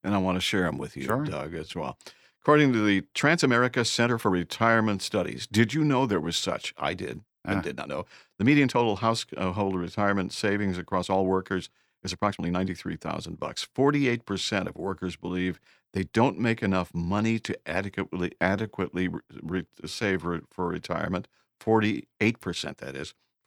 and I want to share them with you, sure. Doug, as well. According to the Transamerica Center for Retirement Studies, did you know there was such? I did. Ah. I did not know. The median total household uh, retirement savings across all workers is approximately ninety-three thousand bucks. Forty-eight percent of workers believe they don't make enough money to adequately, adequately re, re, save for, for retirement. Forty-eight percent. That is